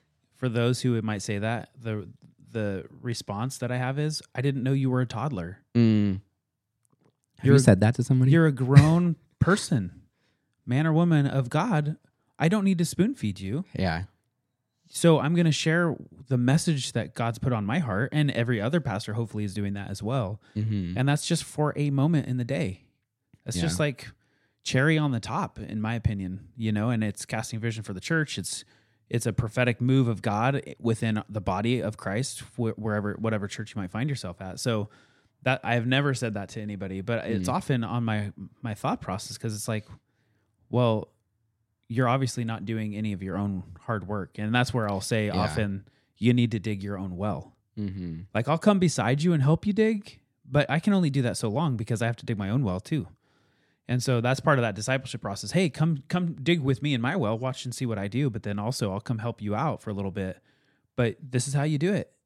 for those who might say that, the the response that I have is, I didn't know you were a toddler. Mm. Have you said that to somebody? You're a grown person. man or woman of God, I don't need to spoon-feed you. Yeah. So, I'm going to share the message that God's put on my heart and every other pastor hopefully is doing that as well. Mm-hmm. And that's just for a moment in the day. That's yeah. just like cherry on the top in my opinion, you know, and it's casting vision for the church. It's it's a prophetic move of God within the body of Christ wh- wherever whatever church you might find yourself at. So, that I have never said that to anybody, but mm-hmm. it's often on my my thought process because it's like, well, you're obviously not doing any of your own hard work, and that's where I'll say yeah. often you need to dig your own well. Mm-hmm. Like I'll come beside you and help you dig, but I can only do that so long because I have to dig my own well too, and so that's part of that discipleship process. Hey, come come dig with me in my well, watch and see what I do, but then also I'll come help you out for a little bit. But this is how you do it.